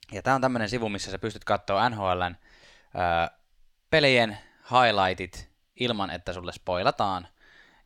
ja tää on tämmönen sivu missä sä pystyt kattoo nhllän äh, pelejen highlightit ilman että sulle spoilataan